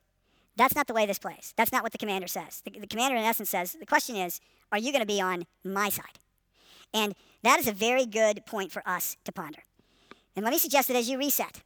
That's not the way this plays. That's not what the commander says. The, the commander, in essence, says, The question is, Are you going to be on? My side. And that is a very good point for us to ponder. And let me suggest that as you reset,